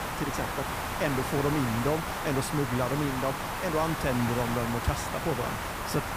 till exempel. Ändå får de in dem, ändå smugglar de in dem, ändå antänder de dem och kastar på varandra.